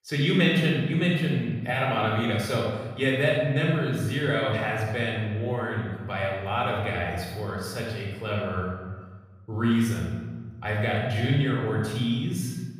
So you mentioned you mentioned Adam Adovito. So, yeah, that number zero has been worn by a lot of guys for such a clever reason. I've got Junior Ortiz,